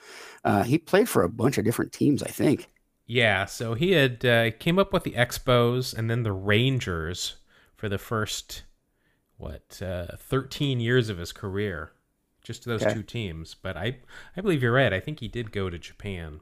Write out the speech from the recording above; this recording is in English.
uh, he played for a bunch of different teams. I think. Yeah. So he had uh, came up with the Expos and then the Rangers for the first. What uh thirteen years of his career just to those okay. two teams. But I I believe you're right. I think he did go to Japan,